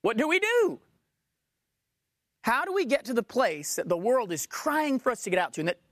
What do we do? How do we get to the place that the world is crying for us to get out to and that